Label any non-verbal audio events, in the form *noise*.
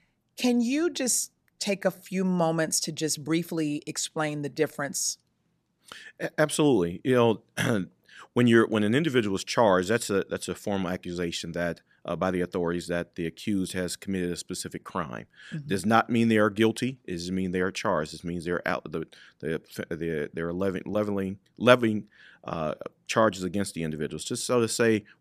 can you just take a few moments to just briefly explain the difference absolutely you know *clears throat* when you're when an individual is charged that's a that's a formal accusation that uh, by the authorities that the accused has committed a specific crime mm-hmm. it does not mean they are guilty it doesn't mean they are charged it means they're out the the, the they're leveling leveling, leveling uh, charges against the individuals, just so to say,